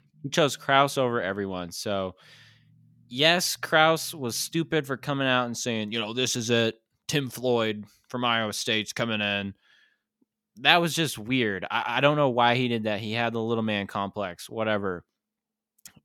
He chose Kraus over everyone. So, yes, Kraus was stupid for coming out and saying, you know, this is it tim floyd from iowa state's coming in that was just weird I, I don't know why he did that he had the little man complex whatever